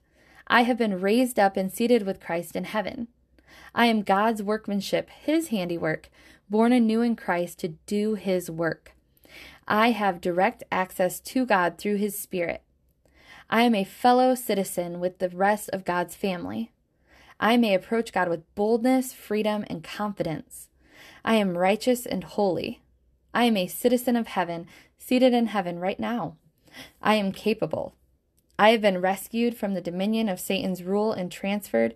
I have been raised up and seated with Christ in heaven. I am God's workmanship, his handiwork, born anew in Christ to do his work. I have direct access to God through his Spirit. I am a fellow citizen with the rest of God's family. I may approach God with boldness, freedom, and confidence. I am righteous and holy. I am a citizen of heaven seated in heaven right now. I am capable. I have been rescued from the dominion of Satan's rule and transferred